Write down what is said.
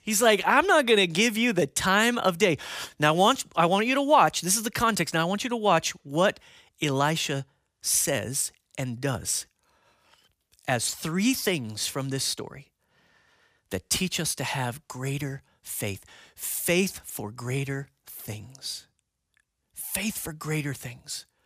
He's like, I'm not going to give you the time of day. Now I want, I want you to watch, this is the context. Now I want you to watch what Elisha says and does as three things from this story that teach us to have greater Faith, faith for greater things. Faith for greater things.